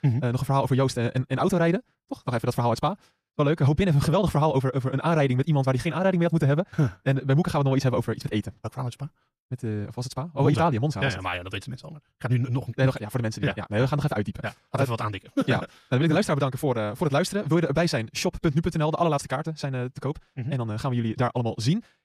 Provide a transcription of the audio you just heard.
Mm-hmm. Uh, nog een verhaal over Joost en, en, en autorijden. Toch? Nog even dat verhaal uit Spa. Wel leuke. Hoopin heeft een geweldig verhaal over, over een aanrijding met iemand waar die geen aanrijding mee had moeten hebben. Huh. En bij Moeken gaan we het nog wel iets hebben over iets met eten. Welk verhaal uit spa? Met de, of was het spa? Oh, Monza. oh Italië, Monza was. Ja, ja, het. Maar ja, dat weten de mensen al. Ik ga nu nog een nog... ja, ja, voor de mensen die. Ja. Ja, nee, we gaan het nog even uitdiepen. Ja. Gaat uh, even wat aandikken. Ja. ja. Nou dan wil ik de luisteraar bedanken voor, uh, voor het luisteren. Wil je erbij zijn, shop.nu.nl, de allerlaatste kaarten zijn uh, te koop. Mm-hmm. En dan uh, gaan we jullie daar allemaal zien.